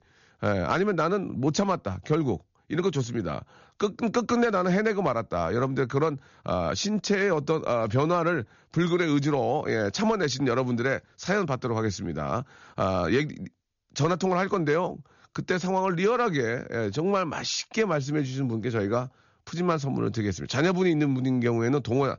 아니면 나는 못 참았다 결국 이런 거 좋습니다 끝끝내 끝, 끝, 나는 해내고 말았다 여러분들 그런 신체의 어떤 변화를 불굴의 의지로 참아내신 여러분들의 사연 받도록 하겠습니다 전화통화를 할 건데요 그때 상황을 리얼하게 정말 맛있게 말씀해 주신 분께 저희가 푸짐한 선물을 드리겠습니다. 자녀분이 있는 분인 경우에는 동화,